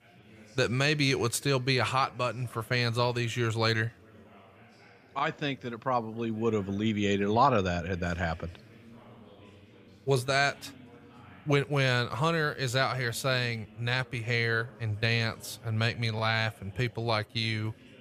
that maybe it would still be a hot button for fans all these years later? I think that it probably would have alleviated a lot of that had that happened. Was that. When, when Hunter is out here saying nappy hair and dance and make me laugh and people like you,